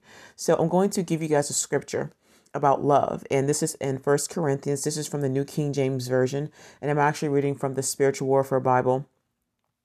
So, I'm going to give you guys a scripture. About love, and this is in First Corinthians. This is from the New King James Version, and I'm actually reading from the Spiritual Warfare Bible.